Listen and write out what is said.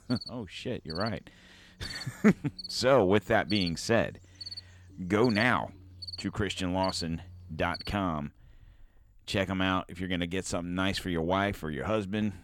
Oh, shit, you're right. So, with that being said, go now to christianlawson.com. Check them out if you're going to get something nice for your wife or your husband.